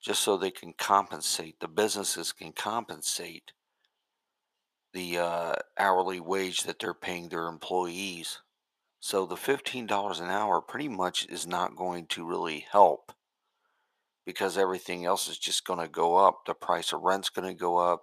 just so they can compensate. The businesses can compensate the uh, hourly wage that they're paying their employees so the $15 an hour pretty much is not going to really help because everything else is just going to go up the price of rent's going to go up